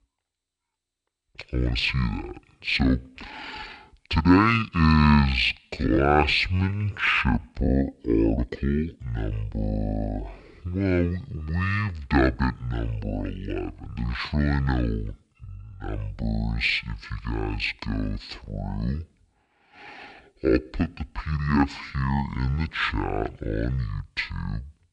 I want to see that. So today is Glassman Chipper article number, well, we've dubbed it number 11. There's really no numbers if you guys go through. I'll put the PDF here in the chat on YouTube.